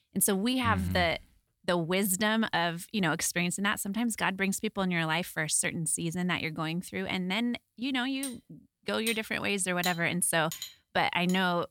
And so we have mm-hmm. the the wisdom of, you know, experiencing that. Sometimes God brings people in your life for a certain season that you're going through. And then, you know, you go your different ways or whatever. And so, but I know